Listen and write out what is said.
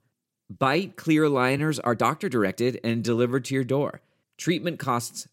Bite clear liners are doctor directed and delivered to your door. Treatment costs